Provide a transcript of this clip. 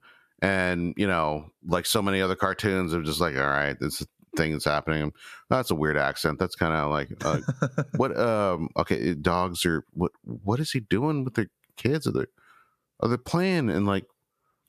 And, you know, like so many other cartoons, it was just like, all right, this thing is happening. That's a weird accent. That's kind of like uh, what? um Okay, dogs are what? What is he doing with their kids? Are they are they playing? And like,